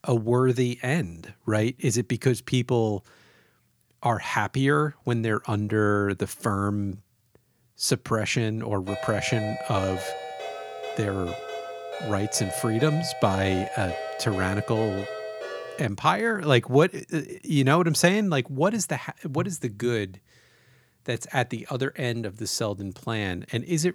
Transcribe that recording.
a worthy end, right? Is it because people are happier when they're under the firm suppression or repression of their rights and freedoms by a tyrannical empire? Like what you know what I'm saying? Like what is the what is the good that's at the other end of the Seldon plan? And is it